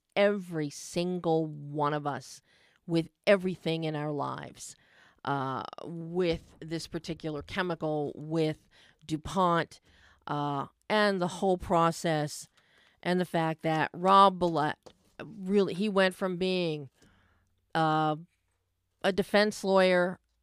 every single one of us with everything in our lives uh, with this particular chemical with dupont, uh, and the whole process, and the fact that rob bellet really, he went from being uh, a defense lawyer,